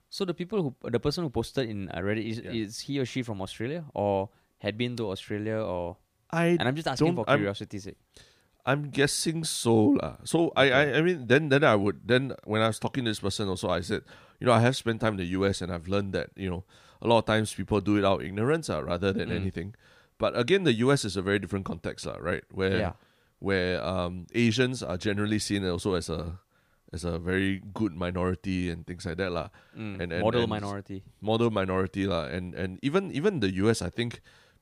so the people who the person who posted in already is, yeah. is he or she from australia or had been to australia or, I and i'm just asking for curiosity's sake I'm guessing so la. So I, I I mean then then I would then when I was talking to this person also I said, you know, I have spent time in the US and I've learned that, you know, a lot of times people do it out of ignorance, la, rather than mm. anything. But again the US is a very different context, la, right? Where yeah. where um Asians are generally seen also as a as a very good minority and things like that, mm. and, and Model and minority. And model minority la and, and even, even the US I think